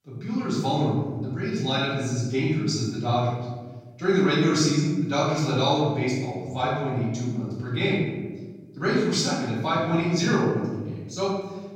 But Bueller is vulnerable, and the Braves' lineup is as dangerous as the Dodgers. During the regular season, the Dodgers led all of baseball with 5.82 runs per game. The Braves were second at 5.80 runs per game. So,